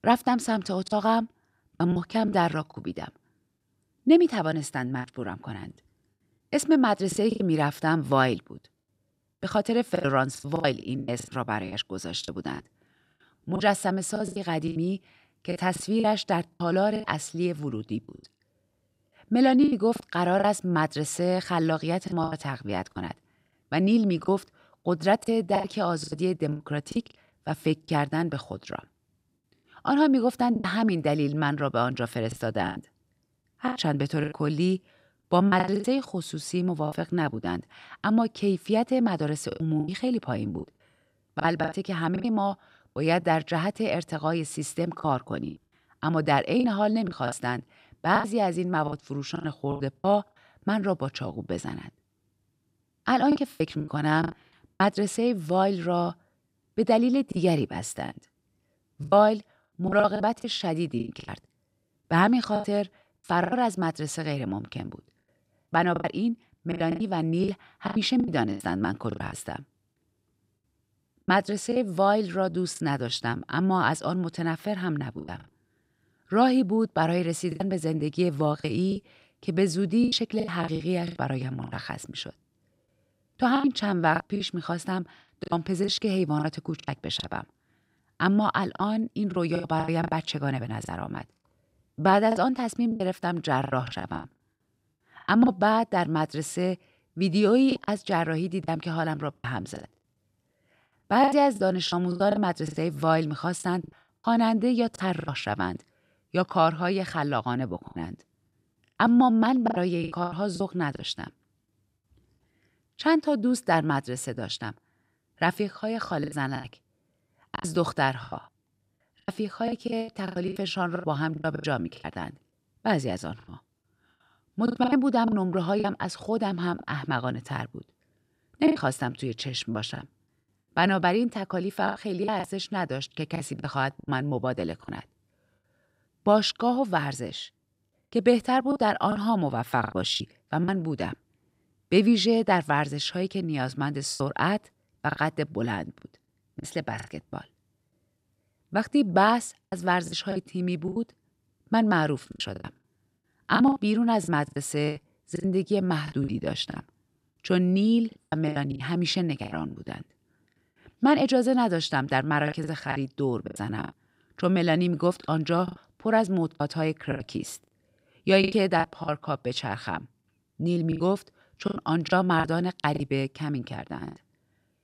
رفتم سمت اتاقم و محکم در را کوبیدم نمی توانستند مجبورم کنند. اسم مدرسه‌ای که می رفتم وایل بود. به خاطر فلورانس وایل این اسم را برایش گذاشته بودند. مجسم سازی قدیمی که تصویرش در تالار اصلی ورودی بود. ملانی می گفت قرار است مدرسه خلاقیت ما را تقویت کند و نیل می گفت قدرت درک آزادی دموکراتیک و فکر کردن به خود را. آنها می گفتند به همین دلیل من را به آنجا فرستادند. هرچند به طور کلی با مدرسه خصوصی موافق نبودند اما کیفیت مدارس عمومی خیلی پایین بود و البته که همه ما باید در جهت ارتقای سیستم کار کنیم اما در عین حال نمیخواستند بعضی از این مواد فروشان خورده پا من را با چاقو بزنند الان که فکر می کنم مدرسه وایل را به دلیل دیگری بستند وایل مراقبت شدیدی می به همین خاطر فرار از مدرسه غیر ممکن بود بنابراین ملانی و نیل همیشه میدانستند من کجا هستم. مدرسه وایل را دوست نداشتم اما از آن متنفر هم نبودم. راهی بود برای رسیدن به زندگی واقعی که به زودی شکل حقیقیش برایم مشخص می شد. تا همین چند وقت پیش میخواستم دامپزشک حیوانات کوچک بشوم. اما الان این رویا برایم بچگانه به نظر آمد. بعد از آن تصمیم گرفتم جراح شوم. اما بعد در مدرسه ویدیویی از جراحی دیدم که حالم را به هم زد. بعضی از دانش آموزان مدرسه وایل میخواستند خواننده یا طراح شوند یا کارهای خلاقانه بکنند. اما من برای این کارها ذوق نداشتم. چند تا دوست در مدرسه داشتم. رفیقهای خال زنک. از دخترها. رفیقهایی که تکالیفشان را با هم جابجا به جا می کردند. بعضی از آنها. مطمئن بودم نمره هایم از خودم هم احمقانه تر بود. نمیخواستم توی چشم باشم. بنابراین تکالیفم خیلی ارزش نداشت که کسی بخواهد با من مبادله کند. باشگاه و ورزش که بهتر بود در آنها موفق باشی و من بودم. به ویژه در ورزش هایی که نیازمند سرعت و قد بلند بود. مثل بسکتبال. وقتی بس از ورزش های تیمی بود من معروف می شدم. اما بیرون از مدرسه زندگی محدودی داشتم چون نیل و ملانی همیشه نگران بودند. من اجازه نداشتم در مراکز خرید دور بزنم چون ملانی می گفت آنجا پر از موتات های کراکی یا اینکه در پارک به بچرخم. نیل می گفت چون آنجا مردان غریبه کمین کردند.